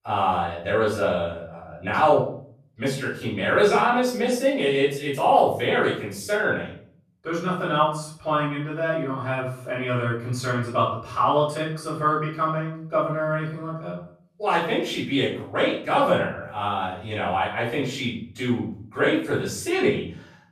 uh there was a uh, now mr chimarazon is missing it's it's all very concerning there's nothing else playing into that you don't have any other concerns about the politics of her becoming governor or anything like that well i think she'd be a great governor uh you know i i think she'd do great for the city